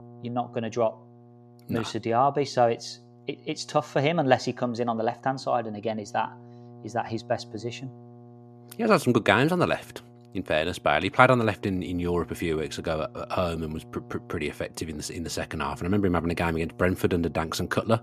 you're not going to drop no. Moussa Diaby. So it's, it, it's tough for him unless he comes in on the left-hand side. And again, is that, is that his best position? He has had some good games on the left. In fairness, Bailey he played on the left in, in Europe a few weeks ago at, at home and was pr- pr- pretty effective in the in the second half. And I remember him having a game against Brentford under Danks and Cutler,